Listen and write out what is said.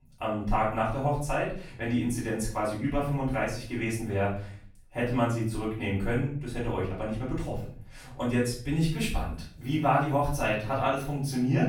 Am Tag nach der Hochzeit, wenn die Inzidenz quasi über 35 gewesen wäre. Hätte man sie zurücknehmen können, das hätte euch aber nicht mehr betroffen. Und jetzt bin ich gespannt. Wie war die Hochzeit? Hat alles funktioniert?